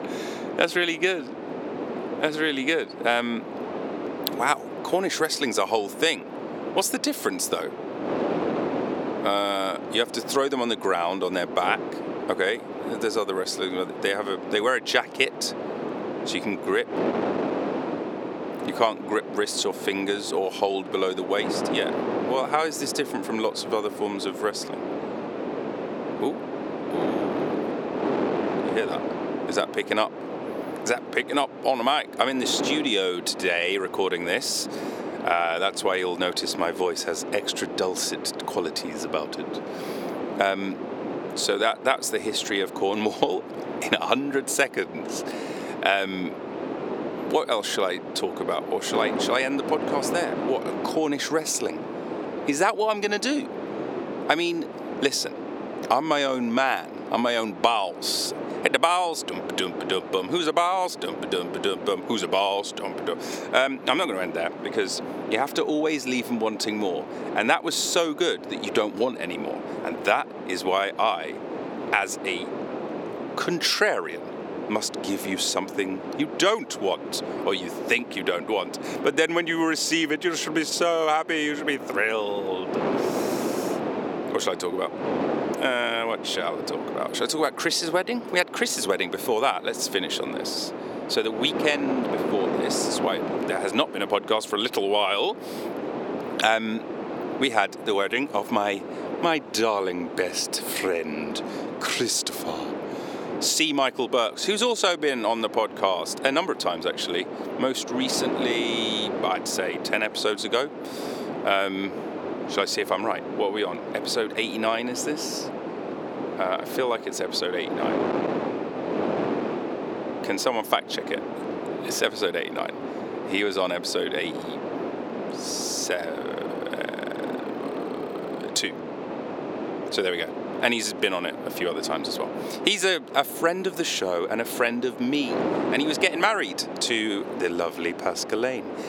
that's really good that's really good um wow cornish wrestling's a whole thing what's the difference though uh you have to throw them on the ground on their back okay there's other wrestling they have a they wear a jacket so you can grip you can't grip wrists or fingers or hold below the waist yeah well how is this different from lots of other forms of wrestling oh oh do you hear that is that picking up is that picking up on a mic i'm in the studio today recording this uh that's why you'll notice my voice has extra dulcet qualities about it um so that that's the history of Cornwall in hundred seconds. Um, what else shall I talk about, or shall I shall I end the podcast there? What Cornish wrestling? Is that what I'm going to do? I mean, listen, I'm my own man, I'm my own boss. Hey, the boss, dum dum dum bum. Who's a boss? Dum dum dum bum. Who's a boss? Dum um, I'm not going to end there because you have to always leave them wanting more. And that was so good that you don't want any more, and that is why I, as a contrarian, must give you something you don't want or you think you don't want. but then, when you receive it, you should be so happy. you should be thrilled. What shall I talk about? Uh, what shall I talk about? Shall I talk about Chris's wedding? We had Chris's wedding before that. Let's finish on this. so the weekend before this, this is why there has not been a podcast for a little while um we had the wedding of my, my darling best friend, Christopher C. Michael Burks, who's also been on the podcast a number of times, actually. Most recently, I'd say 10 episodes ago. Um, Shall I see if I'm right? What are we on? Episode 89, is this? Uh, I feel like it's episode 89. Can someone fact check it? It's episode 89. He was on episode 86. Uh, two so there we go and he's been on it a few other times as well he's a, a friend of the show and a friend of me and he was getting married to the lovely Pascalane